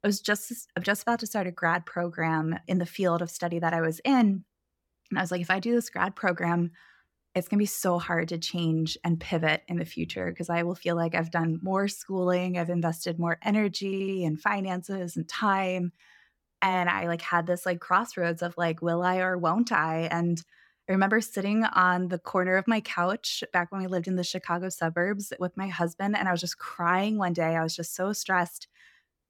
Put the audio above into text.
i was just I'm just about to start a grad program in the field of study that i was in and i was like if i do this grad program it's going to be so hard to change and pivot in the future because i will feel like i've done more schooling i've invested more energy and finances and time and i like had this like crossroads of like will i or won't i and i remember sitting on the corner of my couch back when we lived in the chicago suburbs with my husband and i was just crying one day i was just so stressed